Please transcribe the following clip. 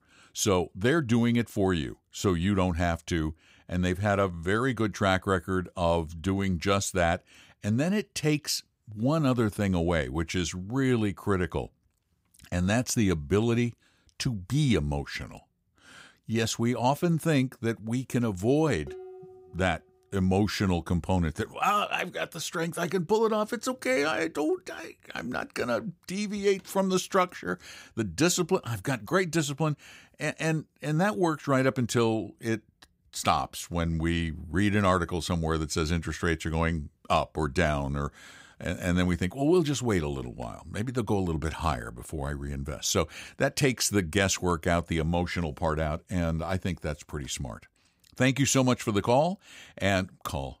So they're doing it for you so you don't have to. And they've had a very good track record of doing just that. And then it takes one other thing away, which is really critical, and that's the ability to be emotional. Yes, we often think that we can avoid that emotional component that well I've got the strength, I can pull it off, it's okay, I don't I, I'm not gonna deviate from the structure, the discipline I've got great discipline. And and, and that works right up until it stops when we read an article somewhere that says interest rates are going up or down or, and, and then we think, well, we'll just wait a little while. Maybe they'll go a little bit higher before I reinvest. So that takes the guesswork out, the emotional part out. And I think that's pretty smart. Thank you so much for the call. And call,